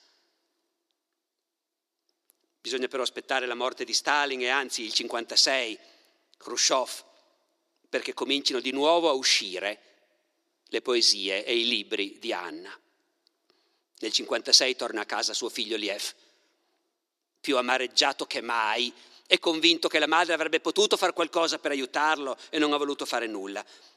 bisogna però aspettare la morte di stalin e anzi il 56 khrushchev perché comincino di nuovo a uscire le poesie e i libri di anna nel 56 torna a casa suo figlio lief più amareggiato che mai e convinto che la madre avrebbe potuto far qualcosa per aiutarlo e non ha voluto fare nulla